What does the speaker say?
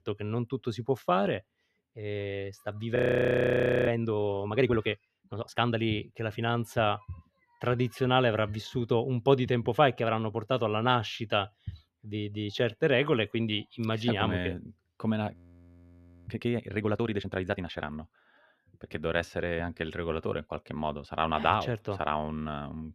che non tutto si può fare. E sta vivendo magari quello che non so, scandali che la finanza tradizionale avrà vissuto un po' di tempo fa e che avranno portato alla nascita di, di certe regole. Quindi immaginiamo. Sì, come che... come la, che, che regolatori decentralizzati nasceranno? Perché dovrà essere anche il regolatore in qualche modo, sarà una DAO, ah, certo. sarà un, un,